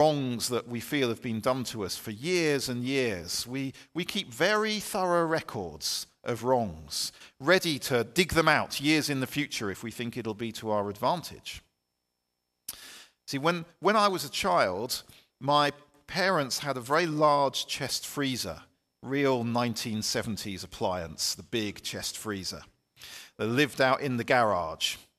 that we feel have been done to us for years and years. We, we keep very thorough records of wrongs, ready to dig them out years in the future if we think it'll be to our advantage. See, when, when I was a child, my parents had a very large chest freezer. Real 1970s appliance, the big chest freezer that lived out in the garage.